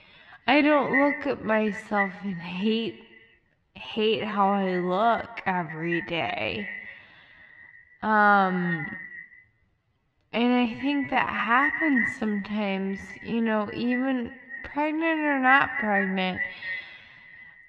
I don't look at myself and hate hate how I look every day. Um and I think that happens sometimes, you know, even pregnant or not pregnant.